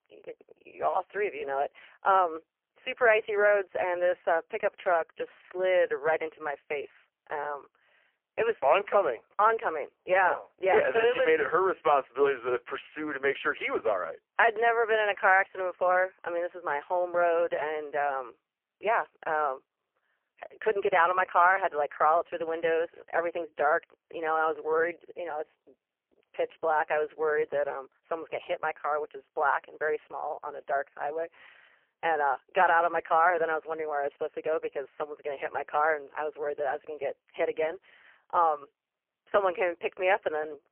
You, you, all three of you know it. Um, super icy roads, and this uh, pickup truck just slid right into my face. Um, it was... Oncoming. Oncoming, yeah. Wow. Yeah, yeah so and then she was, made it her responsibility to pursue to make sure he was all right. I'd never been in a car accident before. I mean, this is my home road, and, um, yeah, um... Couldn't get out of my car. I had to like crawl it through the windows. Everything's dark, you know. And I was worried, you know, it's pitch black. I was worried that um, someone's gonna hit my car, which is black and very small on a dark highway. And uh, got out of my car. Then I was wondering where I was supposed to go because someone's gonna hit my car, and I was worried that I was gonna get hit again. Um, someone came and picked me up, and then